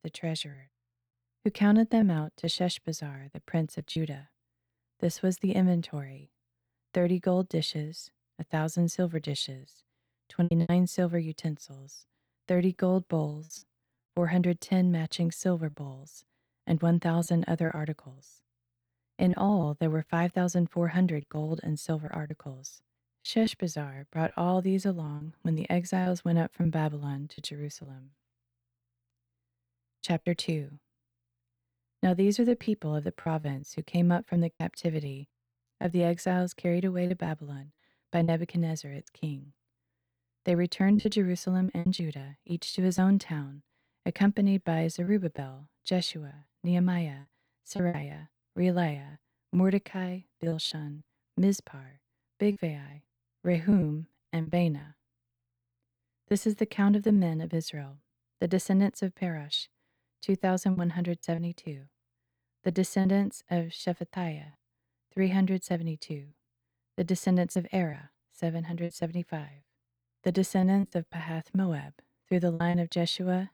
the treasurer. Who counted them out to Sheshbazar the prince of Judah. This was the inventory thirty gold dishes, a thousand silver dishes, twenty nine silver utensils, thirty gold bowls, four hundred ten matching silver bowls, and one thousand other articles. In all, there were five thousand four hundred gold and silver articles. Sheshbazar brought all these along when the exiles went up from Babylon to Jerusalem. Chapter 2 now, these are the people of the province who came up from the captivity of the exiles carried away to Babylon by Nebuchadnezzar its king. They returned to Jerusalem and Judah, each to his own town, accompanied by Zerubbabel, Jeshua, Nehemiah, Saraiah, Reliah, Mordecai, Bilshan, Mizpar, Bigvai, Rehum, and Bana. This is the count of the men of Israel, the descendants of Perash. Two thousand one hundred seventy-two, the descendants of Shephathiah, three hundred seventy-two, the descendants of Era, seven hundred seventy-five, the descendants of Pahath Moab through the line of Jeshua